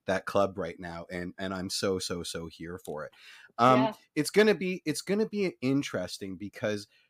that club right now and and I'm so so so here for it. Um yeah. it's going to be it's going to be interesting because